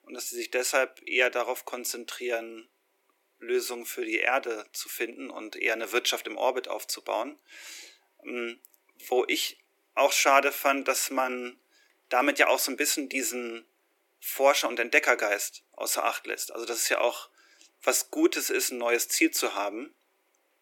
Und dass sie sich deshalb eher darauf konzentrieren, Lösungen für die Erde zu finden und eher eine Wirtschaft im Orbit aufzubauen wo ich auch schade fand, dass man damit ja auch so ein bisschen diesen Forscher und Entdeckergeist außer Acht lässt. Also das ist ja auch was gutes ist, ein neues Ziel zu haben,